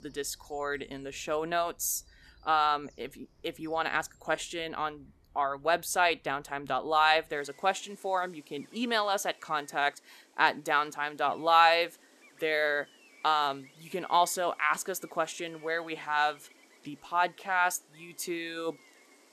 the discord in the show notes um, if, you, if you want to ask a question on our website downtime.live there's a question form you can email us at contact at there um, you can also ask us the question where we have the podcast,